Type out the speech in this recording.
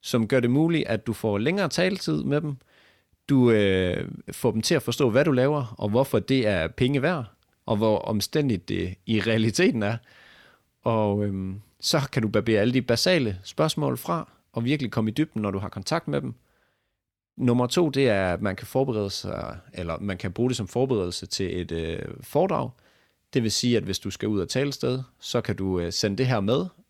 som gør det muligt at du får længere taletid med dem. Du øh, får dem til at forstå hvad du laver og hvorfor det er penge værd, og hvor omstændigt det i realiteten er og øhm, så kan du bebe alle de basale spørgsmål fra og virkelig komme i dybden når du har kontakt med dem. Nummer to, det er at man kan forberede sig eller man kan bruge det som forberedelse til et øh, foredrag. Det vil sige at hvis du skal ud og tale sted, så kan du øh, sende det her med